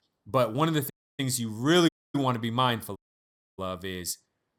but one of the things you really want to be mindful of is